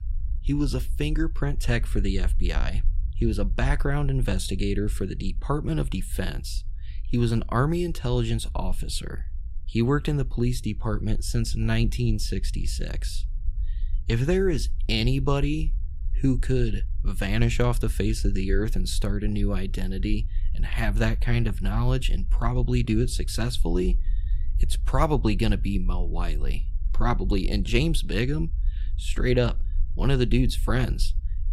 He was a fingerprint tech for the FBI. He was a background investigator for the Department of Defense. He was an Army intelligence officer. He worked in the police department since 1966. If there is anybody who could vanish off the face of the earth and start a new identity and have that kind of knowledge and probably do it successfully, it's probably gonna be Mel Wiley probably and james bigham straight up one of the dude's friends